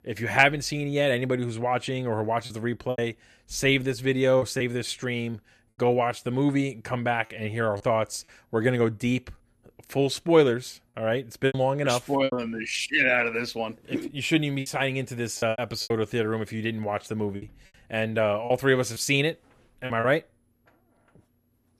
If you haven't seen it yet, anybody who's watching or who watches the replay, save this video, save this stream, go watch the movie, come back and hear our thoughts. We're going to go deep. Full spoilers. All right. It's been long You're enough. Spoiling the shit out of this one. if you shouldn't even be signing into this uh, episode of Theater Room if you didn't watch the movie. And uh, all three of us have seen it. Am I right?